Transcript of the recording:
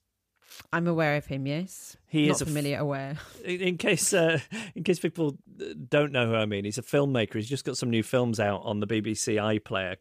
I'm aware of him. Yes, he Not is familiar. F- aware in case, uh, in case people don't know who I mean. He's a filmmaker. He's just got some new films out on the BBC iPlayer